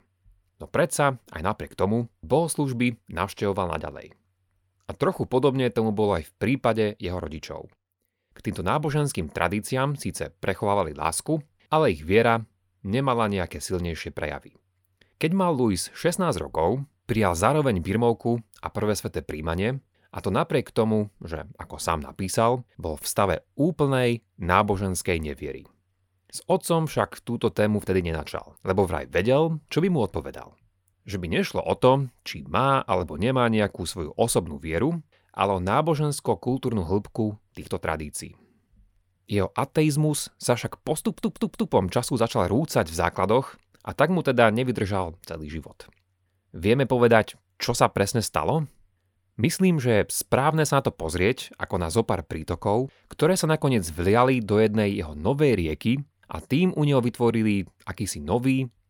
No predsa, aj napriek tomu, bohoslúžby navštevoval naďalej. A trochu podobne tomu bolo aj v prípade jeho rodičov. K týmto náboženským tradíciám síce prechovávali lásku, ale ich viera nemala nejaké silnejšie prejavy. Keď mal Louis 16 rokov, prijal zároveň birmovku a prvé sveté príjmanie, a to napriek tomu, že, ako sám napísal, bol v stave úplnej náboženskej neviery. S otcom však túto tému vtedy nenačal, lebo vraj vedel, čo by mu odpovedal. Že by nešlo o tom, či má alebo nemá nejakú svoju osobnú vieru, ale o nábožensko-kultúrnu hĺbku týchto tradícií. Jeho ateizmus sa však postupom času začal rúcať v základoch a tak mu teda nevydržal celý život. Vieme povedať, čo sa presne stalo, Myslím, že je správne sa na to pozrieť ako na zopar prítokov, ktoré sa nakoniec vliali do jednej jeho novej rieky a tým u neho vytvorili akýsi nový